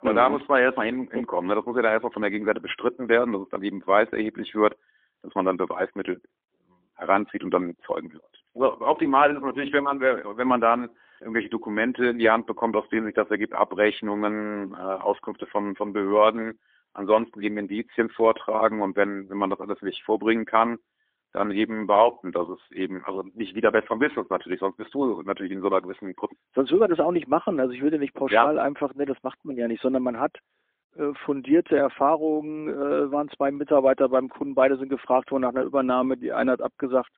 Aber mhm. da muss man ja erstmal hin- hinkommen. Ne? Das muss ja dann erstmal von der Gegenseite bestritten werden, dass es dann eben Beweis erheblich wird dass man dann Beweismittel heranzieht und dann Zeugen hört. Also optimal ist es natürlich, wenn man, wenn man dann irgendwelche Dokumente in die Hand bekommt, aus denen sich das ergibt, Abrechnungen, Auskünfte von, von Behörden, ansonsten eben Indizien vortragen und wenn, wenn man das alles nicht vorbringen kann, dann eben behaupten, dass es eben, also nicht wieder besseren Wissens natürlich, sonst bist du natürlich in so einer gewissen Prozess. Sonst würde man das auch nicht machen, also ich würde nicht pauschal ja. einfach, ne, das macht man ja nicht, sondern man hat, Fundierte Erfahrungen waren zwei Mitarbeiter beim Kunden, beide sind gefragt worden nach einer Übernahme, die eine hat abgesagt,